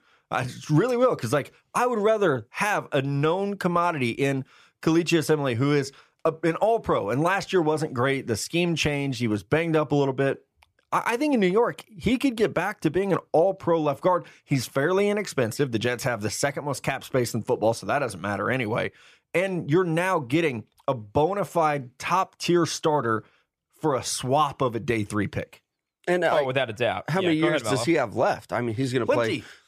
I really will because, like, I would rather have a known commodity in Kalichi Assembly, who is a, an all pro. And last year wasn't great. The scheme changed. He was banged up a little bit. I, I think in New York, he could get back to being an all pro left guard. He's fairly inexpensive. The Jets have the second most cap space in football, so that doesn't matter anyway. And you're now getting a bona fide top tier starter for a swap of a day three pick. And uh, without a doubt, how many years does he have left? I mean, he's gonna play